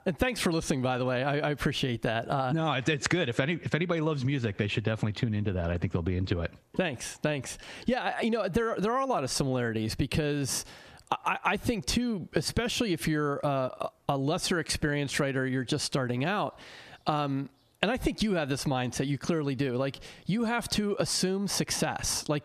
and thanks for listening, by the way. I, I appreciate that. Uh, no, it, it's good. If, any, if anybody loves music, they should definitely tune into that. I think they'll be into it. Thanks. Thanks. Yeah, you know, there, there are a lot of similarities because I, I think, too, especially if you're a, a lesser experienced writer, you're just starting out. Um, and I think you have this mindset. You clearly do. Like, you have to assume success,